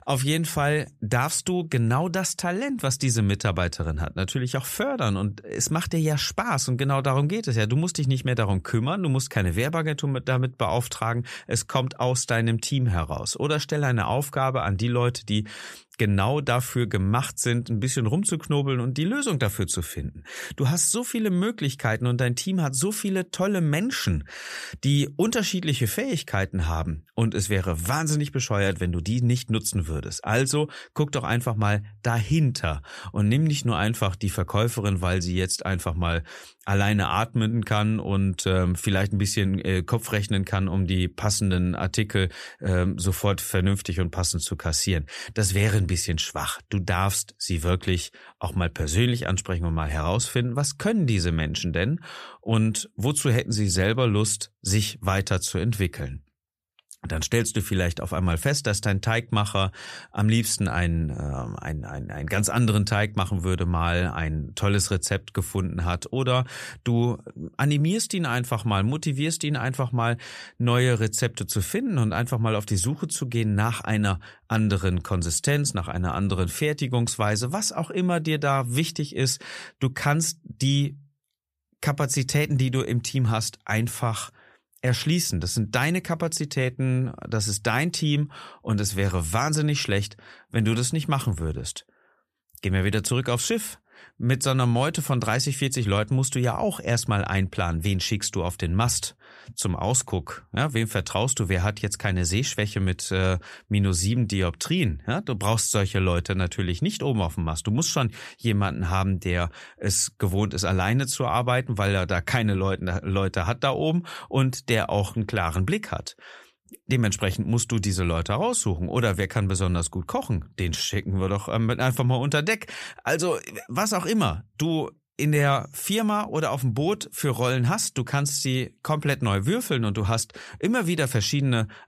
Auf jeden Fall darfst du genau das Talent, was diese Mitarbeiterin hat, natürlich auch fördern und es macht dir ja Spaß und genau darum geht es ja. Du musst dich nicht mehr darum kümmern. Du musst keine Werbagentur damit beauftragen. Es kommt aus deinem Team heraus. Oder stell eine Aufgabe an die Leute, die Genau dafür gemacht sind, ein bisschen rumzuknobeln und die Lösung dafür zu finden. Du hast so viele Möglichkeiten und dein Team hat so viele tolle Menschen, die unterschiedliche Fähigkeiten haben. Und es wäre wahnsinnig bescheuert, wenn du die nicht nutzen würdest. Also guck doch einfach mal dahinter und nimm nicht nur einfach die Verkäuferin, weil sie jetzt einfach mal alleine atmen kann und äh, vielleicht ein bisschen äh, kopfrechnen kann, um die passenden Artikel äh, sofort vernünftig und passend zu kassieren. Das wäre ein bisschen schwach. Du darfst sie wirklich auch mal persönlich ansprechen und mal herausfinden, was können diese Menschen denn und wozu hätten sie selber Lust sich weiter zu entwickeln? Dann stellst du vielleicht auf einmal fest, dass dein Teigmacher am liebsten einen äh, ein, ein ganz anderen Teig machen würde, mal ein tolles Rezept gefunden hat. Oder du animierst ihn einfach mal, motivierst ihn einfach mal, neue Rezepte zu finden und einfach mal auf die Suche zu gehen nach einer anderen Konsistenz, nach einer anderen Fertigungsweise, was auch immer dir da wichtig ist. Du kannst die Kapazitäten, die du im Team hast, einfach erschließen, das sind deine Kapazitäten, das ist dein Team, und es wäre wahnsinnig schlecht, wenn du das nicht machen würdest. Gehen wir wieder zurück aufs Schiff. Mit so einer Meute von 30, 40 Leuten musst du ja auch erstmal einplanen, wen schickst du auf den Mast zum Ausguck, ja, wem vertraust du, wer hat jetzt keine Sehschwäche mit äh, Minus sieben Dioptrien, ja, du brauchst solche Leute natürlich nicht oben auf dem Mast, du musst schon jemanden haben, der es gewohnt ist alleine zu arbeiten, weil er da keine Leute, Leute hat da oben und der auch einen klaren Blick hat. Dementsprechend musst du diese Leute raussuchen. Oder wer kann besonders gut kochen? Den schicken wir doch einfach mal unter Deck. Also was auch immer du in der Firma oder auf dem Boot für Rollen hast, du kannst sie komplett neu würfeln und du hast immer wieder verschiedene